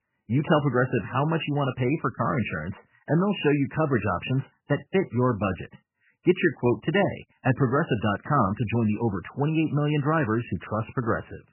you tell progressive how much you want to pay for car insurance and they'll show you coverage options that fit your budget get your quote today at progressive.com to join the over 28 million drivers who trust progressive